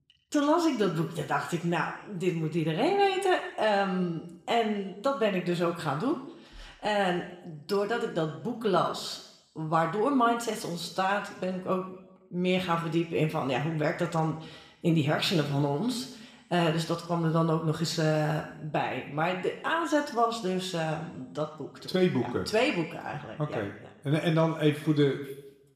Toen las ik dat boek, toen dacht ik: Nou, dit moet iedereen weten. Um, en dat ben ik dus ook gaan doen. En doordat ik dat boek las, waardoor Mindset ontstaat, ben ik ook meer gaan verdiepen in van ja, hoe werkt dat dan in die hersenen van ons. Uh, dus dat kwam er dan ook nog eens uh, bij. Maar de aanzet was dus um, dat boek: toen. twee boeken. Ja, twee boeken eigenlijk. Oké. Okay. Ja, ja. En, en dan even voor de.